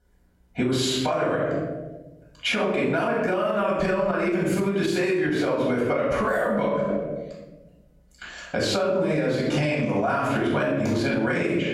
he was sputtering choking not a gun not a pill not even food to save yourselves with but a prayer book as suddenly as it came the laughter's went and he was in a rage